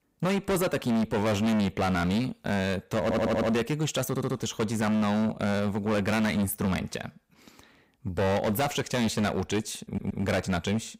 No i poza takimi poważnymi planami, to od jakiegoś czasu też chodzi za mną w ogóle gra na instrumencie. Bo od zawsze chciałem się nauczyć grać na czymś